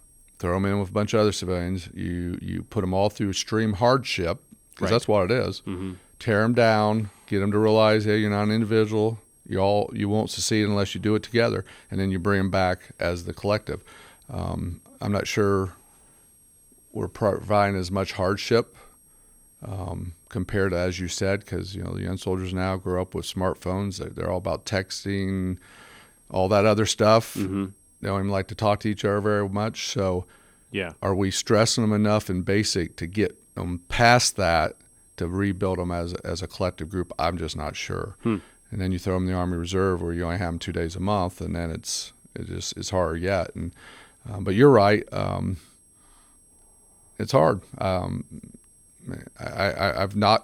throw them in with a bunch of other civilians. you, you put them all through extreme hardship because right. that's what it is. Mm-hmm. Tear them down, get them to realize, hey, you're not an individual you all you won't succeed unless you do it together and then you bring them back as the collective um, i'm not sure we're providing as much hardship um, compared to as you said because you know the young soldiers now grow up with smartphones they're all about texting all that other stuff mm-hmm. they don't even like to talk to each other very much so yeah. are we stressing them enough and basic to get them past that to rebuild them as, as a collective group i'm just not sure hmm. And then you throw them in the Army Reserve, where you only have them two days a month, and then it's it just it's harder yet. And um, but you're right, um, it's hard. Um, I, I I've not